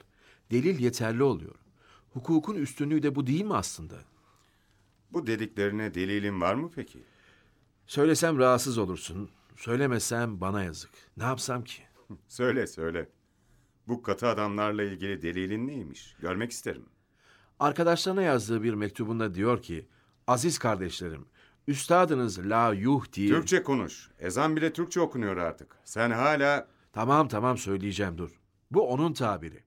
Delil yeterli oluyor. Hukukun üstünlüğü de bu değil mi aslında? Bu dediklerine delilin var mı peki? Söylesem rahatsız olursun. Söylemesem bana yazık. Ne yapsam ki? söyle, söyle. Bu katı adamlarla ilgili delilin neymiş? Görmek isterim. Arkadaşlarına yazdığı bir mektubunda diyor ki... ...aziz kardeşlerim... ...üstadınız la yuh diye... Türkçe konuş. Ezan bile Türkçe okunuyor artık. Sen hala... Tamam tamam söyleyeceğim dur. Bu onun tabiri.